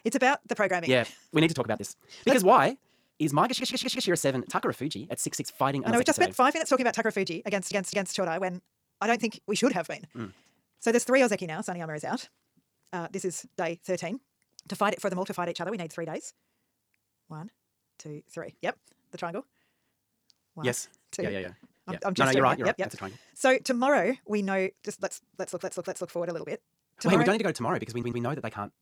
it's about the programming. Yeah, we need to talk about this because Let's... why is my seven Takara Fuji at six six fighting? A I know Ozeke we've just today? spent five minutes talking about Takara Fuji against Shodai when I don't think we should have been. Mm. So, there's three Ozeki now. Sunnyama is out. Uh, this is day 13 to fight it for them all to fight each other. We need three days. One, two, three. Yep, the triangle. One, yes. Two. Yeah, yeah, yeah. just yeah. I'm, yeah. I'm No, no. You're right. You're right. Yep, yep. That's a triangle. So tomorrow we know. Just let's let's look forward a little bit. Tomorrow, well, hey, we don't need to go to tomorrow because we know that they can't.